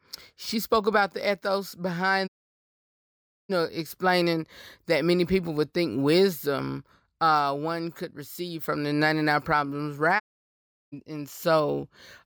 she spoke about the ethos behind know, explaining that many people would think wisdom uh one could receive from the ninety nine problems rapper and so